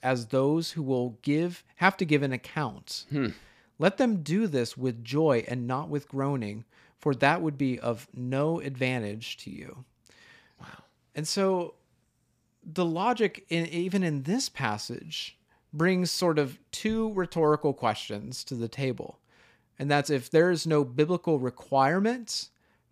as those who will give have to give an account. Hmm. Let them do this with joy and not with groaning, for that would be of no advantage to you. Wow. And so the logic, in, even in this passage, brings sort of two rhetorical questions to the table. And that's if there is no biblical requirement